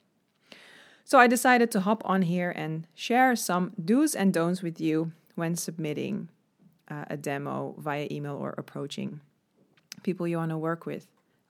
So I decided to hop on here and share some do's and don'ts with you when submitting uh, a demo via email or approaching people you want to work with.